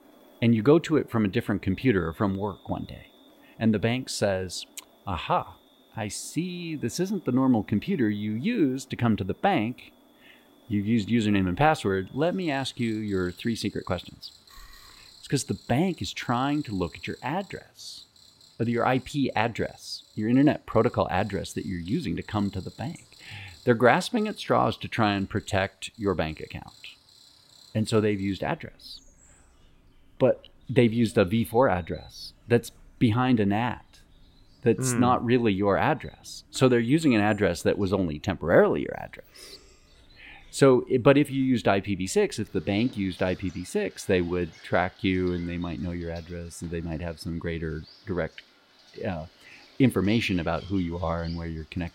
and you go to it from a different computer or from work one day? And the bank says, Aha, I see this isn't the normal computer you use to come to the bank. You've used username and password. Let me ask you your three secret questions. It's because the bank is trying to look at your address, or your IP address, your internet protocol address that you're using to come to the bank. They're grasping at straws to try and protect your bank account and so they've used address but they've used a v4 address that's behind an NAT that's mm. not really your address so they're using an address that was only temporarily your address so but if you used ipv6 if the bank used ipv6 they would track you and they might know your address and they might have some greater direct uh, information about who you are and where you're